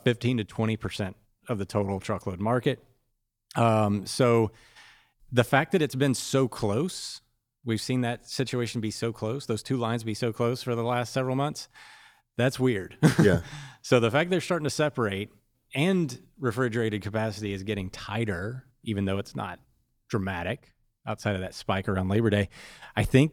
15 to 20% of the total truckload market. Um, so the fact that it's been so close, we've seen that situation be so close, those two lines be so close for the last several months. That's weird. yeah. So the fact they're starting to separate and refrigerated capacity is getting tighter. Even though it's not dramatic outside of that spike around Labor Day, I think